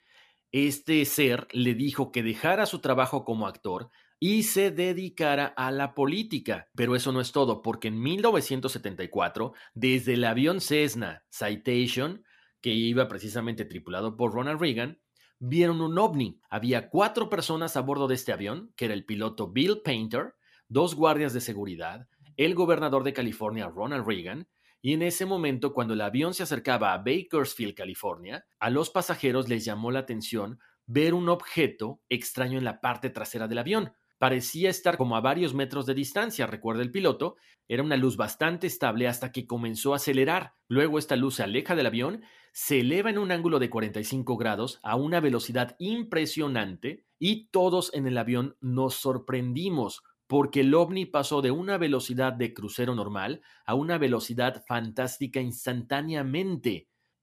Este ser le dijo que dejara su trabajo como actor y se dedicara a la política. Pero eso no es todo, porque en 1974, desde el avión Cessna Citation, que iba precisamente tripulado por Ronald Reagan, vieron un ovni. Había cuatro personas a bordo de este avión, que era el piloto Bill Painter, dos guardias de seguridad, el gobernador de California Ronald Reagan, y en ese momento, cuando el avión se acercaba a Bakersfield, California, a los pasajeros les llamó la atención ver un objeto extraño en la parte trasera del avión. Parecía estar como a varios metros de distancia, recuerda el piloto. Era una luz bastante estable hasta que comenzó a acelerar. Luego esta luz se aleja del avión, se eleva en un ángulo de 45 grados a una velocidad impresionante y todos en el avión nos sorprendimos porque el ovni pasó de una velocidad de crucero normal a una velocidad fantástica instantáneamente.